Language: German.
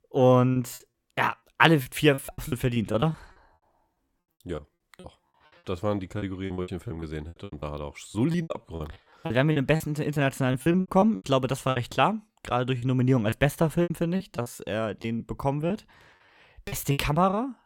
Und ja, alle vier absolut verdient, oder? Ja, doch. Das waren die Kategorien, wo ich den Film gesehen hätte. Und da hat er auch solide abgeräumt. Also wir haben den besten internationalen Film bekommen. Ich glaube, das war recht klar, gerade durch die Nominierung als bester Film, finde ich, dass er den bekommen wird. Beste Kamera,